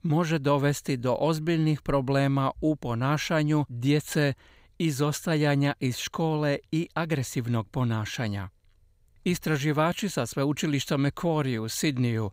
može dovesti do ozbiljnih problema u ponašanju djece, izostajanja iz škole i agresivnog ponašanja. Istraživači sa sveučilišta Macquarie u Sidniju